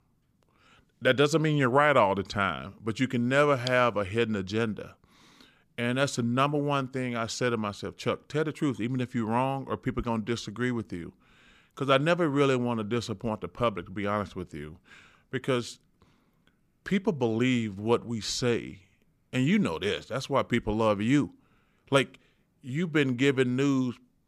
that doesn't mean you're right all the time, but you can never have a hidden agenda. And that's the number one thing I said to myself, Chuck, tell the truth, even if you're wrong or people going to disagree with you, because I never really want to disappoint the public, to be honest with you, because people believe what we say, and you know this. that's why people love you. Like you've been giving news,